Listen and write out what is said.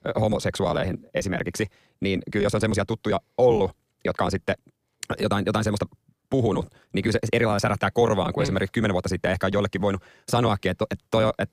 homoseksuaaleihin esimerkiksi, niin kyllä jos on semmoisia tuttuja ollut, jotka on sitten jotain, jotain semmoista puhunut, niin kyllä se erilailla särähtää korvaan kuin hmm. esimerkiksi kymmenen vuotta sitten ehkä on jollekin voinut sanoakin, että, että, toi,